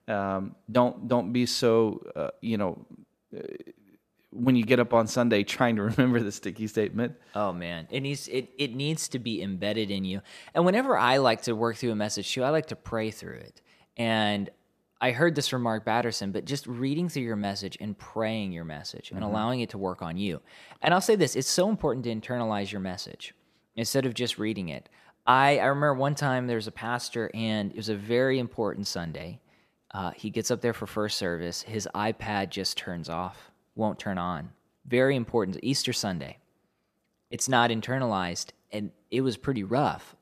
um, don't don't be so uh, you know when you get up on Sunday trying to remember the sticky statement oh man it needs, it, it needs to be embedded in you and whenever I like to work through a message too, I like to pray through it and i heard this from mark batterson but just reading through your message and praying your message and mm-hmm. allowing it to work on you and i'll say this it's so important to internalize your message instead of just reading it i, I remember one time there was a pastor and it was a very important sunday uh, he gets up there for first service his ipad just turns off won't turn on very important easter sunday it's not internalized and it was pretty rough